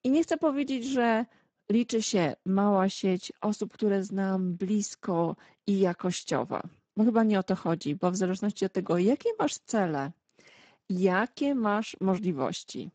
I nie chcę powiedzieć, że liczy się mała sieć osób, które znam blisko i jakościowa, bo chyba nie o to chodzi, bo w zależności od tego, jakie masz cele. Jakie masz możliwości?